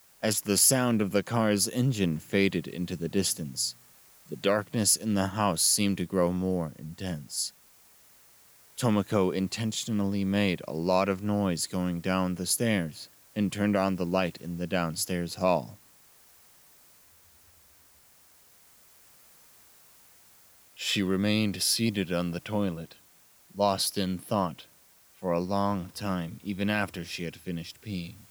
As the sound of the car's engine faded into the distance, the darkness in the house seemed to grow more intense. Tomoko intentionally made a lot of noise going down the stairs and turned on the light in the downstairs hall. She remained seated on the toilet, lost in thought, for a long time even after she had finished peeing.